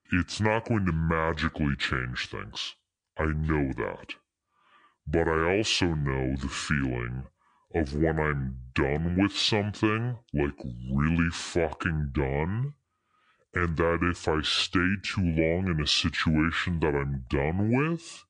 it's not going to magically change things. I know that. But I also know the feeling of when I'm done with something, like, really fucking done. And that if I stay too long in a situation that I'm done with,